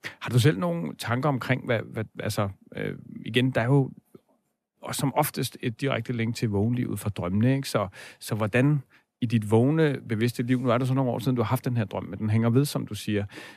har du selv nogle tanker omkring, hvad? hvad altså øh, igen, der er jo og som oftest et direkte link til vågenlivet for fra Ikke? Så, så hvordan i dit vågne, bevidste liv, nu er det sådan nogle år siden, du har haft den her drøm, men den hænger ved, som du siger.